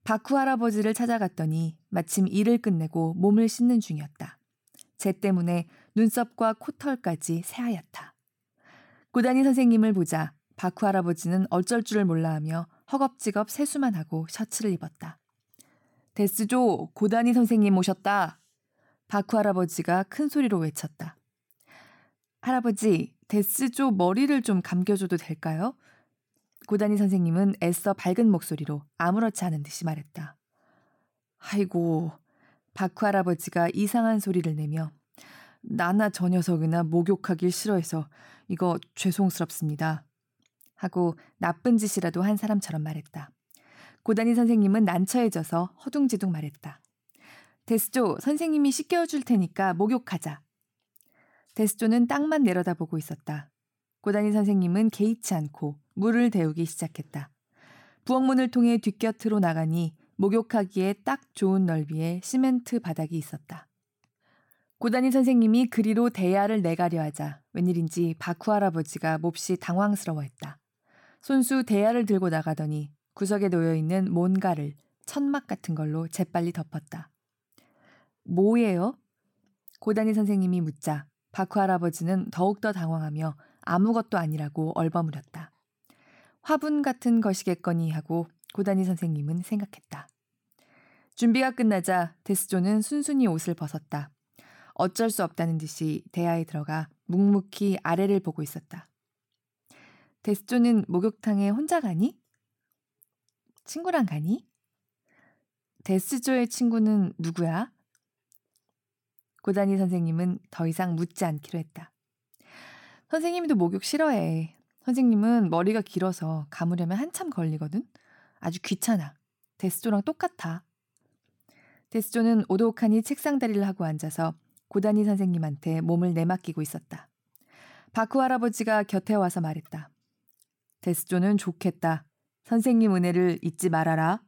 바쿠 할아버지를 찾아갔더니 마침 일을 끝내고 몸을 씻는 중이었다. 쟤 때문에 눈썹과 코털까지 새하얗다. 고단이 선생님을 보자. 바쿠 할아버지는 어쩔 줄을 몰라하며 허겁지겁 세수만 하고 셔츠를 입었다. 데스조 고다니 선생님 오셨다. 바쿠 할아버지가 큰소리로 외쳤다. 할아버지 데스조 머리를 좀 감겨줘도 될까요? 고다니 선생님은 애써 밝은 목소리로 아무렇지 않은 듯이 말했다. 아이고 바쿠 할아버지가 이상한 소리를 내며 나나 저 녀석이나 목욕하길 싫어해서 이거 죄송스럽습니다. 하고 나쁜 짓이라도 한 사람처럼 말했다. 고단이 선생님은 난처해져서 허둥지둥 말했다. 데스조, 선생님이 씻겨줄 테니까 목욕하자. 데스조는 땅만 내려다보고 있었다. 고단이 선생님은 개의치 않고 물을 데우기 시작했다. 부엌문을 통해 뒷곁으로 나가니 목욕하기에 딱 좋은 넓이의 시멘트 바닥이 있었다. 고단이 선생님이 그리로 대야를 내가려 하자 웬일인지 바쿠 할아버지가 몹시 당황스러워했다. 손수 대야를 들고 나가더니 구석에 놓여있는 뭔가를 천막 같은 걸로 재빨리 덮었다. 뭐예요? 고단이 선생님이 묻자 바쿠 할아버지는 더욱더 당황하며 아무것도 아니라고 얼버무렸다. 화분 같은 것이겠거니 하고 고단이 선생님은 생각했다. 준비가 끝나자 데스조는 순순히 옷을 벗었다. 어쩔 수 없다는 듯이 대야에 들어가 묵묵히 아래를 보고 있었다. 데스조는 목욕탕에 혼자 가니? 친구랑 가니? 데스조의 친구는 누구야? 고다니 선생님은 더 이상 묻지 않기로 했다. 선생님도 목욕 싫어해. 선생님은 머리가 길어서 감으려면 한참 걸리거든? 아주 귀찮아. 데스조랑 똑같아. 데스조는 오도오 칸이 책상다리를 하고 앉아서 고다니 선생님한테 몸을 내맡기고 있었다. 바쿠 할아버지가 곁에 와서 말했다. 데스조는 좋겠다. 선생님 은혜를 잊지 말아라.